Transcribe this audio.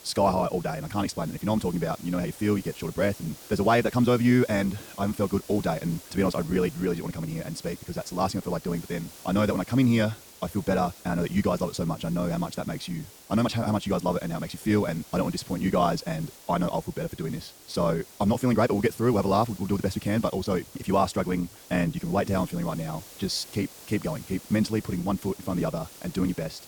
Sky high all day, and I can't explain it. And If you know what I'm talking about, you know how you feel. You get short of breath, and there's a wave that comes over you. And I haven't felt good all day. And to be honest, I really, really didn't want to come in here and speak because that's the last thing I feel like doing. But then I know that when I come in here, I feel better, and I know that you guys love it so much. I know how much that makes you. I know much how, how much you guys love it and how it makes you feel. And I don't want to disappoint you guys. And I know I'll feel better for doing this. So. I'm not feeling great but we'll get through we'll have a laugh we'll, we'll do the best we can but also if you are struggling and you can relate to how I'm feeling right now just keep keep going keep mentally putting one foot in front of the other and doing your best